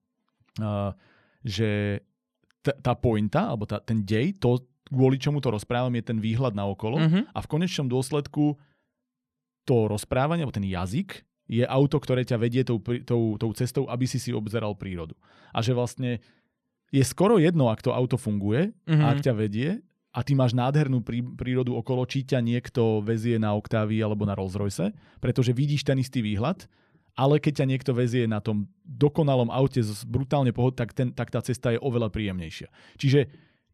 uh, že t- tá pointa, alebo tá, ten dej, to kvôli čomu to rozprávam, je ten výhľad na okolo uh-huh. a v konečnom dôsledku... To rozprávanie, alebo ten jazyk, je auto, ktoré ťa vedie tou, tou, tou cestou, aby si si obzeral prírodu. A že vlastne je skoro jedno, ak to auto funguje, mm-hmm. a ak ťa vedie a ty máš nádhernú prí, prírodu okolo, či ťa niekto vezie na Octavii alebo na Rolls-Royce, pretože vidíš ten istý výhľad, ale keď ťa niekto vezie na tom dokonalom aute z brutálne pohod, tak, ten, tak tá cesta je oveľa príjemnejšia. Čiže